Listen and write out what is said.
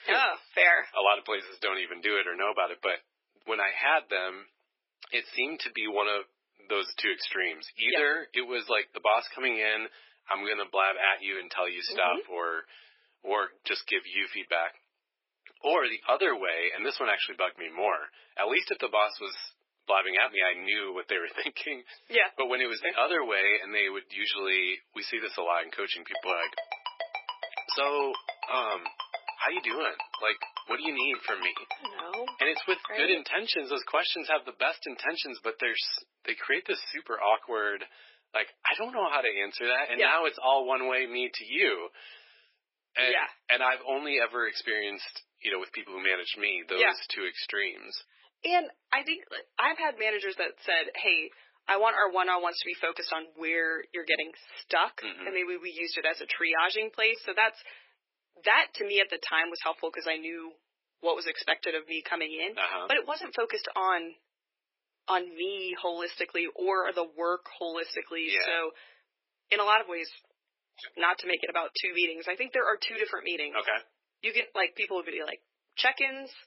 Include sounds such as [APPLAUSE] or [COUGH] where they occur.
Oh, fair. [LAUGHS] a lot of places don't even do it or know about it. But when I had them, it seemed to be one of those two extremes. Either yeah. it was like the boss coming in, I'm gonna blab at you and tell you stuff, mm-hmm. or or just give you feedback, or the other way, and this one actually bugged me more. At least if the boss was. Blabbing at me, I knew what they were thinking. Yeah, but when it was okay. the other way, and they would usually, we see this a lot in coaching. People are like, "So, um how you doing? Like, what do you need from me?" No, and it's with right? good intentions. Those questions have the best intentions, but they're they create this super awkward. Like, I don't know how to answer that, and yeah. now it's all one way me to you. And, yeah, and I've only ever experienced you know with people who managed me those yeah. two extremes. And I think I've had managers that said, hey, I want our one-on-ones to be focused on where you're getting stuck. Mm-hmm. And maybe we used it as a triaging place. So that's, that to me at the time was helpful because I knew what was expected of me coming in. Uh-huh. But it wasn't focused on, on me holistically or the work holistically. Yeah. So, in a lot of ways, not to make it about two meetings, I think there are two different meetings. Okay. You get like people would be like check-ins.